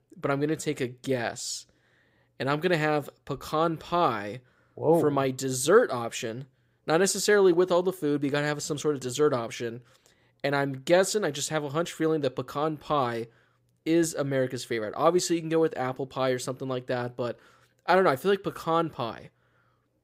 but I'm gonna take a guess. And I'm gonna have pecan pie Whoa. for my dessert option. Not necessarily with all the food, but you gotta have some sort of dessert option. And I'm guessing, I just have a hunch feeling that pecan pie is America's favorite. Obviously you can go with apple pie or something like that, but I don't know, I feel like pecan pie.